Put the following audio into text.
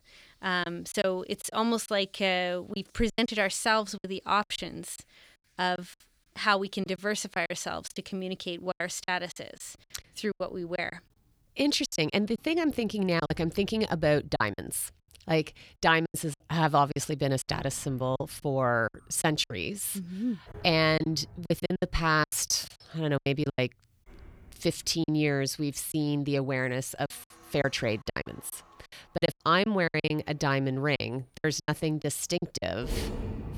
Um, so it's almost like uh, we've presented ourselves with the options of how we can diversify ourselves to communicate what our status is through what we wear. Interesting. And the thing I'm thinking now, like, I'm thinking about diamonds. Like diamonds is, have obviously been a status symbol for centuries. Mm-hmm. And within the past, I don't know, maybe like 15 years, we've seen the awareness of fair trade diamonds. But if I'm wearing a diamond ring, there's nothing distinctive